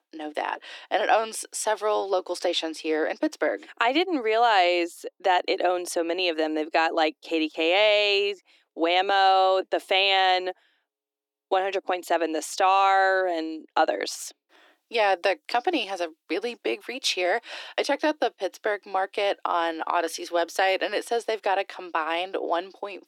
know that. And it owns several local stations here in Pittsburgh. I didn't realize that it owns so many of them. They've got like KDKA, WAMO, The Fan, 100.7 The Star and others. Yeah, the company has a really big reach here. I checked out the Pittsburgh market on Odyssey's website and it says they've got a combined